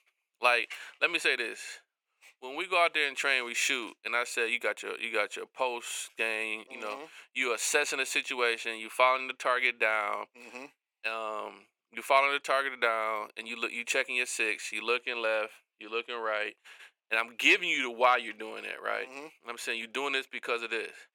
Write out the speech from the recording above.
Like, let me say this. When we go out there and train, we shoot, and I say you got your you got your post game, you mm-hmm. know, you assessing the situation, you following the target down, mm-hmm. um, you following the target down, and you look you checking your six, you looking left, you looking right, and I'm giving you the why you're doing it, right? Mm-hmm. And I'm saying you're doing this because of this.